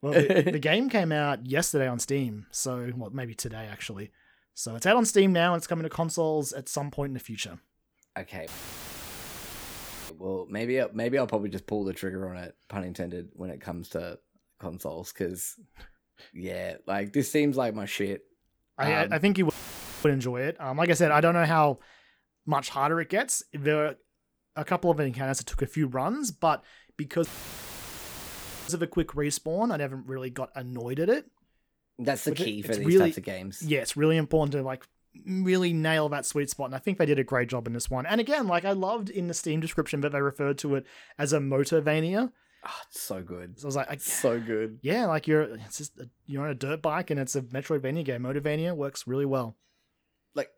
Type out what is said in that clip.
Well, the, the game came out yesterday on Steam, so well maybe today actually. So it's out on Steam now, and it's coming to consoles at some point in the future. Okay, well maybe maybe I'll probably just pull the trigger on it, pun intended, when it comes to consoles because. yeah like this seems like my shit um, I, I think you would enjoy it um like i said i don't know how much harder it gets there are a couple of encounters that took a few runs but because of a quick respawn i never really got annoyed at it that's the but key it, for these really, types of games yeah it's really important to like really nail that sweet spot and i think they did a great job in this one and again like i loved in the steam description that they referred to it as a motorvania Oh, it's so good so, I was like, I, so good yeah like you're it's just a, you're on a dirt bike and it's a metroidvania game Metroidvania works really well like